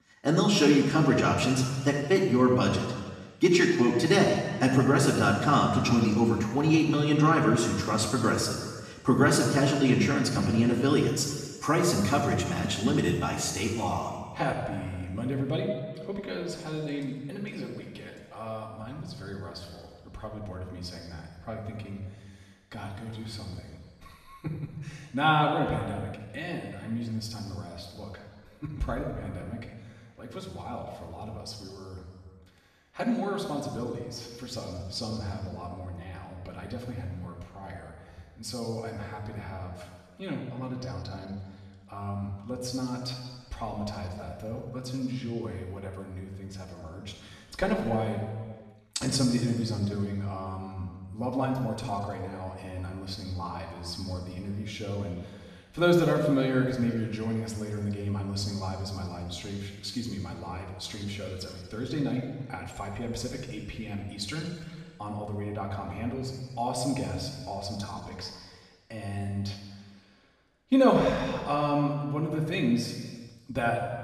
and they'll show you coverage options that fit your budget. Get your quote today at progressive.com to join the over 28 million drivers who trust Progressive. Progressive Casualty Insurance Company and Affiliates. Price and coverage match limited by state law. Happy Monday, everybody. Hope you guys had an amazing weekend. Uh, mine was very restful. You're probably bored of me saying that. You're probably thinking, God, go do something. nah, we're in a pandemic. And I'm using this time to rest. Look, prior to the pandemic, life was wild for a lot of us. We were had more responsibilities for some some have a lot more now but i definitely had more prior and so i'm happy to have you know a lot of downtime um, let's not problematize that though let's enjoy whatever new things have emerged it's kind of why in some of the interviews i'm doing um, love lines more talk right now and i'm listening live is more of the interview show and for those that aren't familiar because maybe you're joining us later in the game i'm listening live is my live stream excuse me my live stream show that's every thursday night at 5 p.m. Pacific, 8 p.m. Eastern, on all the radio.com handles. Awesome guests, awesome topics. And, you know, um, one of the things that